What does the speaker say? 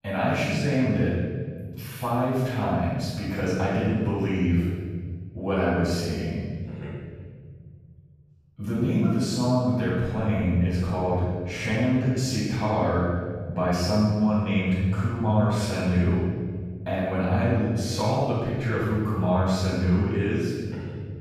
And I shazammed it five times because I didn't believe what I was seeing. Mm-hmm. The name of the song that they're playing is called Shand Sitar by someone named Kumar Sanu. And when I l- saw the picture of who Kumar Sanu is, mm-hmm.